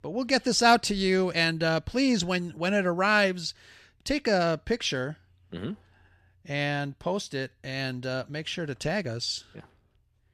But we'll get this out to you. And uh, please, when when it arrives, take a picture mm-hmm. and post it and uh, make sure to tag us.